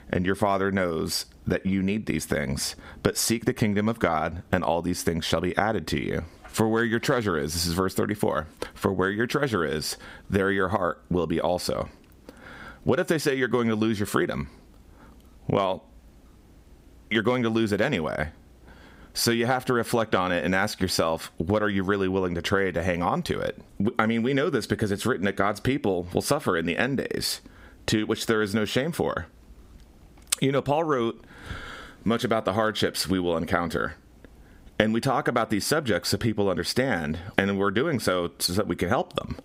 and your Father knows that you need these things. But seek the kingdom of God, and all these things shall be added to you. For where your treasure is, this is verse 34, for where your treasure is, there your heart will be also. What if they say you're going to lose your freedom? Well, you're going to lose it anyway so you have to reflect on it and ask yourself what are you really willing to trade to hang on to it i mean we know this because it's written that god's people will suffer in the end days to which there is no shame for you know paul wrote much about the hardships we will encounter and we talk about these subjects so people understand and we're doing so so that we can help them